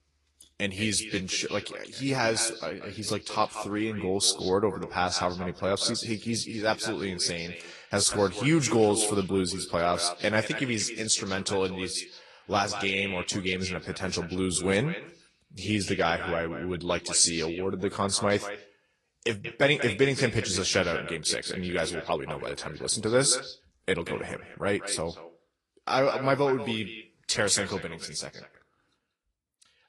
and he's been sh- like he has uh, he's like top three in goals scored over the past however many playoffs. He's, he's he's absolutely insane. Has scored huge goals for the Blues these playoffs, and I think if he's instrumental in these last game or two games in a potential Blues win, he's the guy who I would like to see awarded the Conn Smythe. If betting if Binnington pitches a shutout in Game Six, and you guys will probably know by the time you listen to this. It'll go to him, right? So, I my vote would be Tarasenko, Bennington, second.